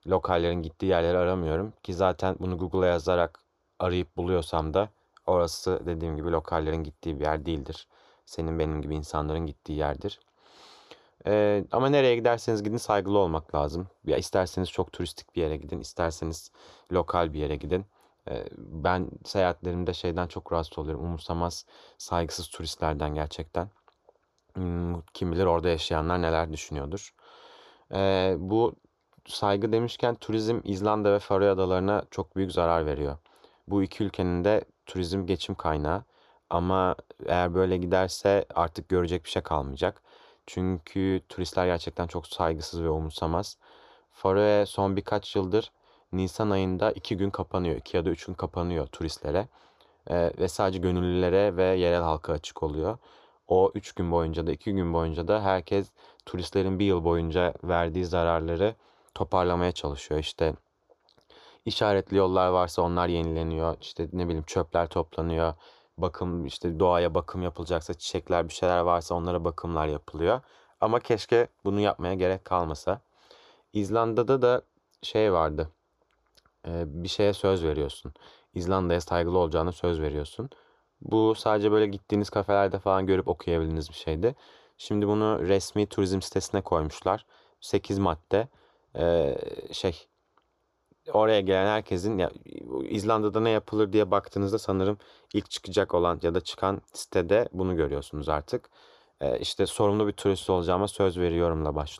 Lokallerin gittiği yerleri aramıyorum ki zaten bunu Google'a yazarak arayıp buluyorsam da orası dediğim gibi lokallerin gittiği bir yer değildir. Senin benim gibi insanların gittiği yerdir. Ee, ama nereye giderseniz gidin saygılı olmak lazım. Ya, isterseniz çok turistik bir yere gidin. isterseniz lokal bir yere gidin. Ee, ben seyahatlerimde şeyden çok rahatsız oluyorum. umursamaz saygısız turistlerden gerçekten. Kim bilir orada yaşayanlar neler düşünüyordur. Ee, bu saygı demişken turizm İzlanda ve Faroe Adalarına çok büyük zarar veriyor. Bu iki ülkenin de turizm geçim kaynağı. Ama eğer böyle giderse artık görecek bir şey kalmayacak. Çünkü turistler gerçekten çok saygısız ve umursamaz. Faroe son birkaç yıldır Nisan ayında iki gün kapanıyor. iki ya da üç gün kapanıyor turistlere. Ee, ve sadece gönüllülere ve yerel halka açık oluyor. O üç gün boyunca da iki gün boyunca da herkes turistlerin bir yıl boyunca verdiği zararları toparlamaya çalışıyor. İşte işaretli yollar varsa onlar yenileniyor. İşte ne bileyim çöpler toplanıyor bakım işte doğaya bakım yapılacaksa çiçekler bir şeyler varsa onlara bakımlar yapılıyor. Ama keşke bunu yapmaya gerek kalmasa. İzlanda'da da şey vardı. Ee, bir şeye söz veriyorsun. İzlanda'ya saygılı olacağını söz veriyorsun. Bu sadece böyle gittiğiniz kafelerde falan görüp okuyabildiğiniz bir şeydi. Şimdi bunu resmi turizm sitesine koymuşlar. 8 madde. Ee, şey, Oraya gelen herkesin ya İzlanda'da ne yapılır diye baktığınızda sanırım ilk çıkacak olan ya da çıkan sitede bunu görüyorsunuz artık ee, işte sorumlu bir turist olacağıma söz veriyorumla